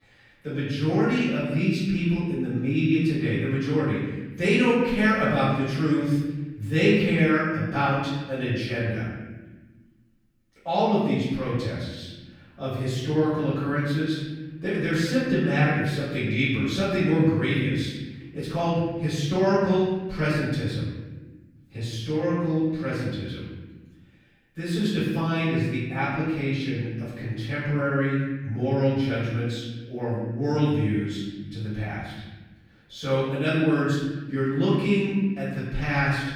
The majority of these people in the media today, the majority, they don't care about the truth, they care about an agenda. All of these protests of historical occurrences, they're, they're symptomatic of something deeper, something more grievous. It's called historical presentism. Historical presentism. This is defined as the application of contemporary moral judgments or worldviews to the past. So, in other words, you're looking at the past